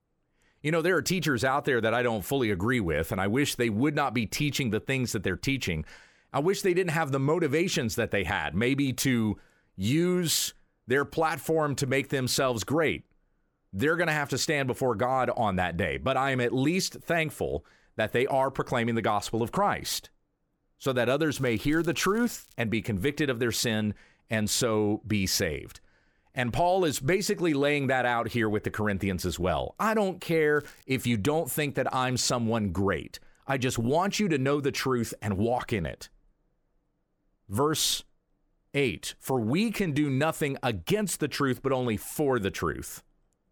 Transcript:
You know, there are teachers out there that I don't fully agree with, and I wish they would not be teaching the things that they're teaching. I wish they didn't have the motivations that they had, maybe to use their platform to make themselves great. They're going to have to stand before God on that day. But I am at least thankful that they are proclaiming the gospel of Christ so that others may hear the truth and be convicted of their sin and so be saved. And Paul is basically laying that out here with the Corinthians as well. I don't care if you don't think that I'm someone great. I just want you to know the truth and walk in it. Verse 8 For we can do nothing against the truth, but only for the truth.